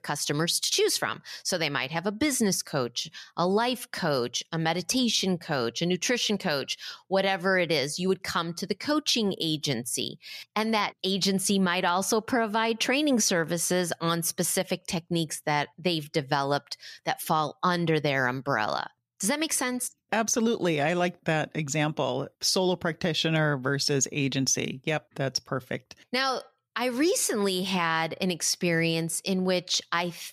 customers to choose from. So they might have a business coach, a life coach, a meditation coach, a nutrition coach, whatever it is, you would come to the coaching agency. And that agency might also provide training services on specific techniques that they've developed that fall under their umbrella. Does that make sense? Absolutely. I like that example. Solo practitioner versus agency. Yep, that's perfect. Now, I recently had an experience in which I